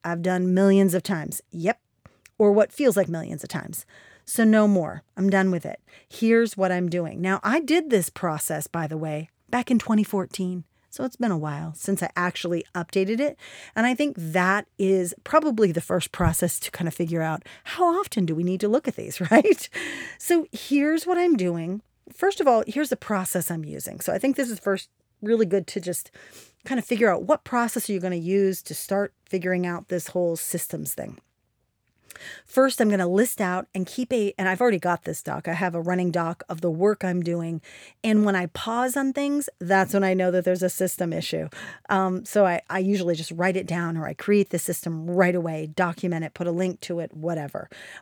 I've done millions of times. Yep. Or what feels like millions of times. So, no more. I'm done with it. Here's what I'm doing. Now, I did this process, by the way, back in 2014. So, it's been a while since I actually updated it. And I think that is probably the first process to kind of figure out how often do we need to look at these, right? So, here's what I'm doing. First of all, here's the process I'm using. So, I think this is first really good to just kind of figure out what process are you going to use to start figuring out this whole systems thing first i'm going to list out and keep a and i've already got this doc i have a running doc of the work i'm doing and when i pause on things that's when i know that there's a system issue um so i i usually just write it down or i create the system right away document it put a link to it whatever